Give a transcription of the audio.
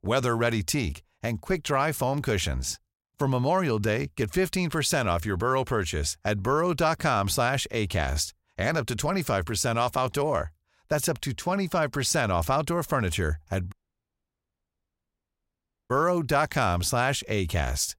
weather-ready teak, and quick-dry foam cushions. For Memorial Day, get 15% off your Burrow purchase at burrow.com acast and up to 25% off outdoor. That's up to 25% off outdoor furniture at burrow.com slash acast